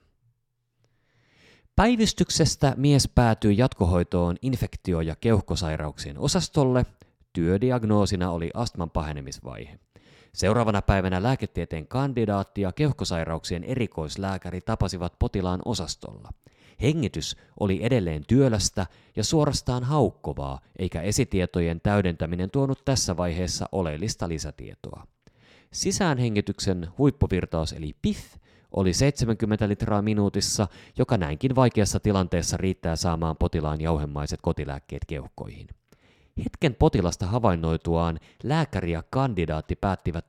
Päivystyksestä mies päätyi jatkohoitoon infektio- ja keuhkosairauksien osastolle. Työdiagnoosina oli astman pahenemisvaihe. Seuraavana päivänä lääketieteen kandidaatti ja keuhkosairauksien erikoislääkäri tapasivat potilaan osastolla. Hengitys oli edelleen työlästä ja suorastaan haukkovaa, eikä esitietojen täydentäminen tuonut tässä vaiheessa oleellista lisätietoa. Sisäänhengityksen huippuvirtaus eli PIF oli 70 litraa minuutissa, joka näinkin vaikeassa tilanteessa riittää saamaan potilaan jauhemmaiset kotilääkkeet keuhkoihin. Hetken potilasta havainnoituaan lääkäri ja kandidaatti päättivät